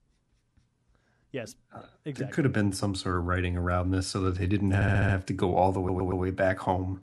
Yes. Uh, exactly. There could have been some sort of writing around this so that they didn't have to go all the way back home.